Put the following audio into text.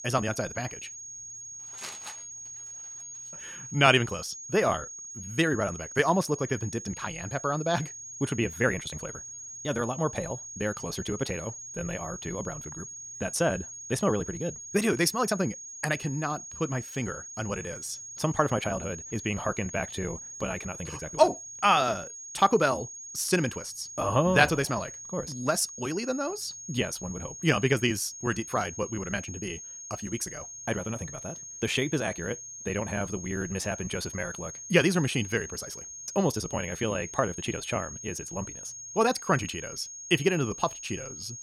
as on the outside of the package Not even close. They are very red right on the back. They almost look like they've been dipped in cayenne pepper on the bag, which would be a very interesting flavor. Yeah, they're a lot more pale. They're closer to a potato than they are to a brown food group. That said, they smell really pretty good. They do. They smell like something, and I cannot put my finger on what it is. Some part of my childhood is being harkened back to, but I cannot think of exactly what. oh, uh, Taco Bell cinnamon twists. Oh. Uh-huh. That's what they smell like. Of course. Less oily than those? Yes, one would hope. You know, because these were deep fried what we would imagine to be a few weeks ago. I'd rather not think about that. The shape is accurate. They don't have the weird misshapen Joseph Merrick look. Yeah, these are machined very precisely. It's almost disappointing. I feel like part of the Cheetos charm is its lumpiness. Well, that's crunchy Cheetos. If you get into the puffed Cheetos,